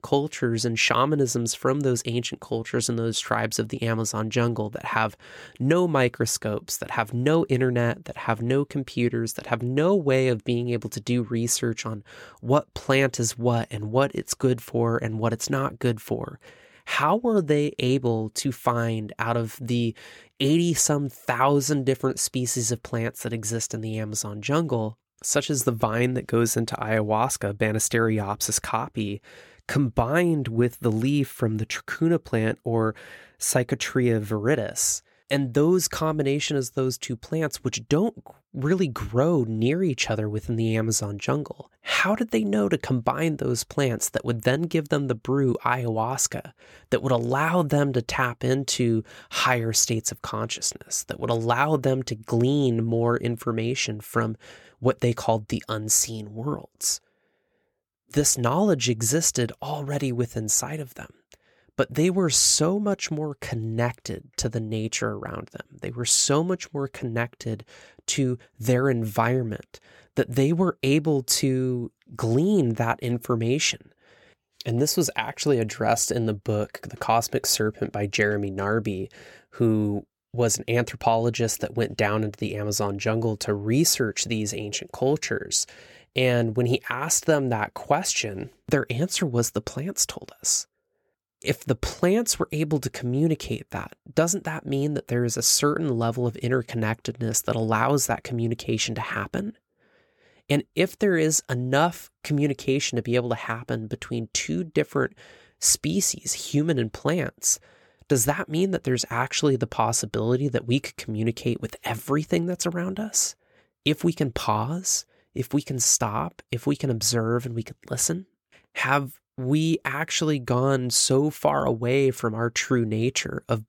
cultures and shamanisms from those ancient cultures and those tribes of the Amazon jungle that have no microscopes, that have no internet, that have no computers, that have no way of being able to do research on what plant is what and what it's good for and what it's not good for? How were they able to find out of the 80 some thousand different species of plants that exist in the Amazon jungle, such as the vine that goes into ayahuasca, Banisteriopsis copy, combined with the leaf from the tracuna plant or Psychotria viridis? and those combination of those two plants which don't really grow near each other within the amazon jungle how did they know to combine those plants that would then give them the brew ayahuasca that would allow them to tap into higher states of consciousness that would allow them to glean more information from what they called the unseen worlds this knowledge existed already within sight of them but they were so much more connected to the nature around them. They were so much more connected to their environment that they were able to glean that information. And this was actually addressed in the book, The Cosmic Serpent by Jeremy Narby, who was an anthropologist that went down into the Amazon jungle to research these ancient cultures. And when he asked them that question, their answer was the plants told us if the plants were able to communicate that doesn't that mean that there is a certain level of interconnectedness that allows that communication to happen and if there is enough communication to be able to happen between two different species human and plants does that mean that there's actually the possibility that we could communicate with everything that's around us if we can pause if we can stop if we can observe and we can listen have we actually gone so far away from our true nature of